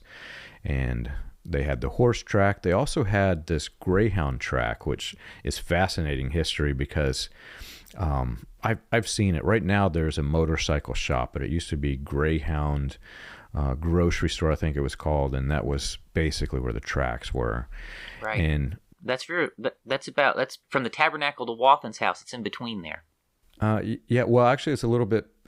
and they had the horse track they also had this greyhound track which is fascinating history because um, I've, I've seen it right now there's a motorcycle shop but it used to be greyhound uh, grocery store i think it was called and that was basically where the tracks were right and that's very that's about that's from the tabernacle to Wathin's house it's in between there uh, yeah well actually it's a little bit